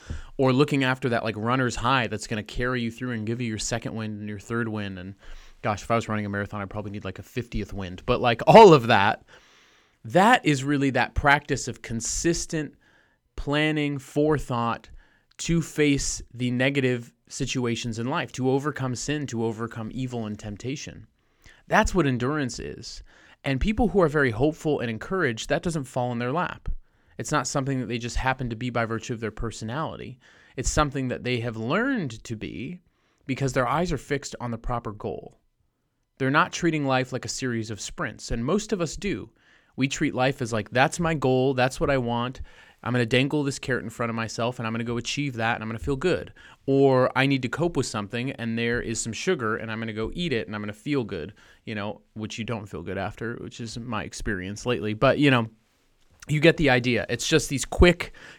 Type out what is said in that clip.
or looking after that like runner's high that's going to carry you through and give you your second wind and your third wind? And gosh, if I was running a marathon, I'd probably need like a 50th wind, but like all of that. That is really that practice of consistent planning, forethought to face the negative situations in life, to overcome sin, to overcome evil and temptation. That's what endurance is. And people who are very hopeful and encouraged, that doesn't fall in their lap. It's not something that they just happen to be by virtue of their personality. It's something that they have learned to be because their eyes are fixed on the proper goal. They're not treating life like a series of sprints. And most of us do we treat life as like that's my goal, that's what i want. I'm going to dangle this carrot in front of myself and i'm going to go achieve that and i'm going to feel good. Or i need to cope with something and there is some sugar and i'm going to go eat it and i'm going to feel good, you know, which you don't feel good after, which is my experience lately. But, you know, you get the idea. It's just these quick